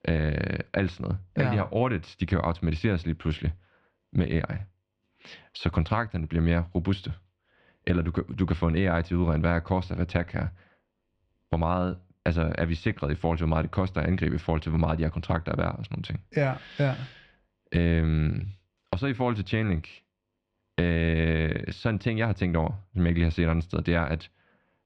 Øh, alt sådan noget. Ja. Alle de her audits, de kan jo automatiseres lige pludselig med AI. Så kontrakterne bliver mere robuste. Eller du kan, du kan få en AI til at udregne, hvad er cost of attack her? Hvor meget, altså er vi sikret i forhold til, hvor meget det koster at angribe, i forhold til, hvor meget de her kontrakter er værd, og sådan ting. Ja, ja. Øhm, og så i forhold til Chainlink. Øh, sådan en ting, jeg har tænkt over, som jeg ikke lige har set andre steder, det er, at